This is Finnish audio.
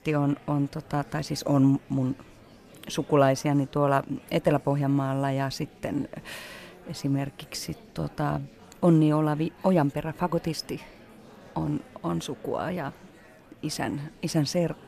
on, on, tota, tai siis on mun sukulaisia, niin tuolla Etelä-Pohjanmaalla ja sitten esimerkiksi tota Onni Olavi Ojanperä, fagotisti on, on sukua ja isän, isän